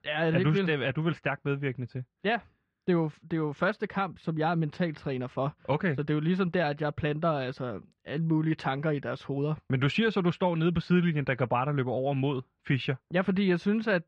Ja, er, er du, er du vil stærkt medvirkende til? Ja. Det er, jo, det er, jo, første kamp, som jeg er mentalt træner for. Okay. Så det er jo ligesom der, at jeg planter altså, alle mulige tanker i deres hoveder. Men du siger så, du står nede på sidelinjen, der kan bare over mod Fischer. Ja, fordi jeg synes, at